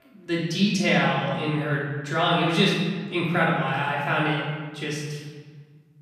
the detail in her drawing it was just incredible i, I found it just